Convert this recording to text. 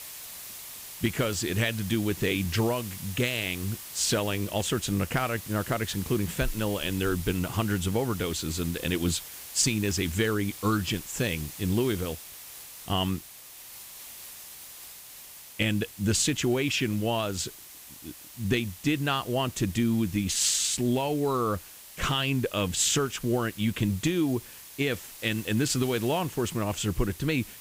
because it had to do with a drug gang selling all sorts of narcotic narcotics including fentanyl and there had been hundreds of overdoses and, and it was seen as a very urgent thing in Louisville um, and the situation was they did not want to do the Slower kind of search warrant you can do if, and, and this is the way the law enforcement officer put it to me